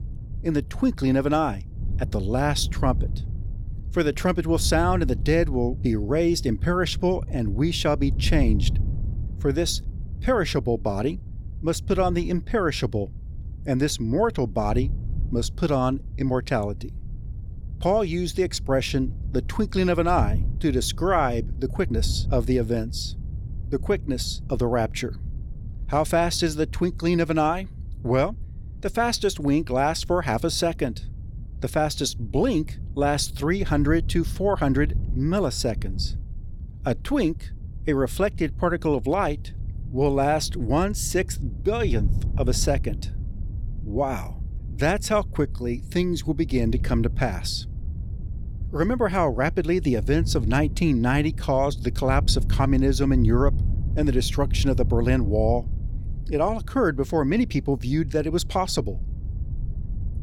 in the twinkling of an eye at the last trumpet for the trumpet will sound and the dead will be raised imperishable and we shall be changed. For this perishable body must put on the imperishable, and this mortal body must put on immortality. Paul used the expression the twinkling of an eye to describe the quickness of the events, the quickness of the rapture. How fast is the twinkling of an eye? Well, the fastest wink lasts for half a second, the fastest blink lasts 300 to 400 milliseconds. A twink. A reflected particle of light will last one sixth billionth of a second. Wow, that's how quickly things will begin to come to pass. Remember how rapidly the events of 1990 caused the collapse of communism in Europe and the destruction of the Berlin Wall? It all occurred before many people viewed that it was possible.